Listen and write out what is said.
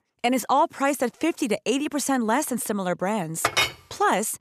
And is all priced at 50 to 80% less than similar brands. Plus,